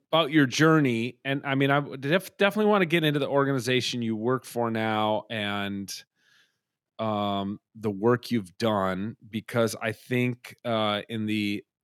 your journey, and I mean, I def- definitely want to get into the organization you work for now, and um, the work you've done because I think uh, in the